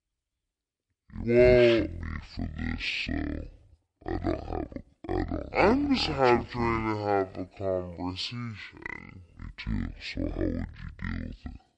You're pushing me for this, so I don't have a. I don't. I'm just having to have a conversation. Me too. So how would you deal with it?